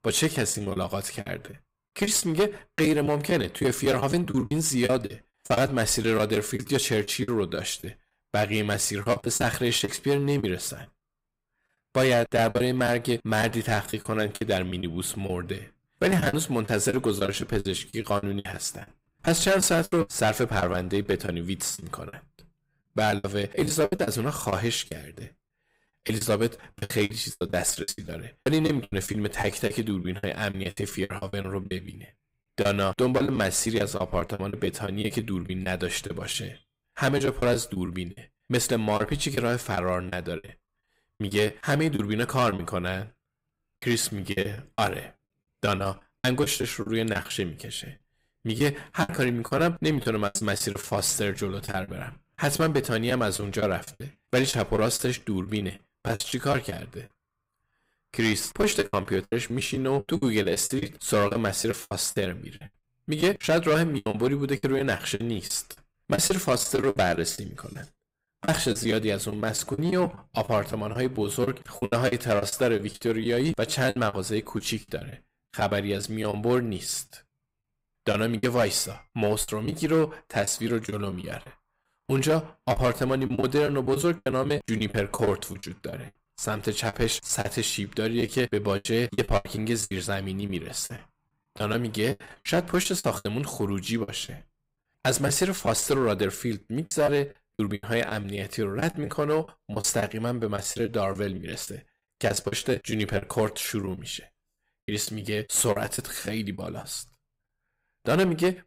با چه کسی ملاقات کرده؟ کریس میگه غیر ممکنه توی فیرهاون دوربین زیاده فقط مسیر رادرفیلد یا چرچیل رو داشته بقیه مسیرها به صخره شکسپیر نمیرسن باید درباره مرگ مردی تحقیق کنن که در مینیبوس مرده ولی هنوز منتظر گزارش پزشکی قانونی هستن پس چند ساعت رو صرف پرونده بتانیویتس ویتس به علاوه الیزابت از اونا خواهش کرده الیزابت به خیلی چیزا دا دسترسی داره ولی نمیتونه فیلم تک تک دوربین های امنیتی فیرهاون رو ببینه دانا دنبال مسیری از آپارتمان بتانیه که دوربین نداشته باشه همه جا پر از دوربینه مثل مارپیچی که راه فرار نداره میگه همه دوربینا کار میکنن کریس میگه آره دانا انگشتش رو روی نقشه میکشه میگه هر کاری میکنم نمیتونم از مسیر فاستر جلوتر برم حتما به هم از اونجا رفته ولی چپ و راستش دوربینه پس چیکار کرده کریس پشت کامپیوترش میشینه و تو گوگل استریت سراغ مسیر فاستر میره میگه شاید راه میانبری بوده که روی نقشه نیست مسیر فاستر رو بررسی میکنه بخش زیادی از اون مسکونی و آپارتمان های بزرگ خونه های تراستر ویکتوریایی و چند مغازه کوچیک داره خبری از میانبر نیست دانا میگه وایسا موس رو میگیره و تصویر رو جلو میاره اونجا آپارتمانی مدرن و بزرگ به نام جونیپر کورت وجود داره. سمت چپش سطح شیبداریه که به باجه یه پارکینگ زیرزمینی میرسه. دانا میگه شاید پشت ساختمون خروجی باشه. از مسیر فاستر و رادرفیلد میگذره دوربین های امنیتی رو رد میکنه و مستقیما به مسیر دارول میرسه که از پشت جونیپر کورت شروع میشه. گریس میگه سرعتت خیلی بالاست. دانا میگه